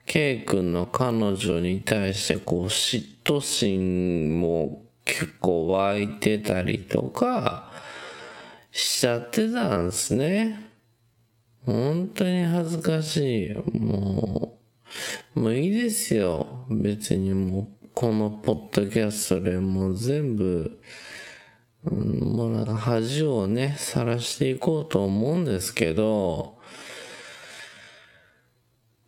ケイ君の彼女に対してこう嫉妬心も結構湧いてたりとか、しちゃってたんですね。本当に恥ずかしい。もう、もういいですよ。別にもう、このポッドキャストでもう全部、うん、もうん恥をね、さらしていこうと思うんですけど